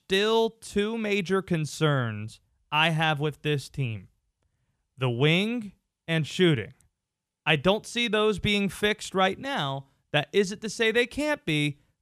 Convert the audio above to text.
two major concerns i have with this team the wing and shooting i don't see those being fixed right now that is it to say they can't be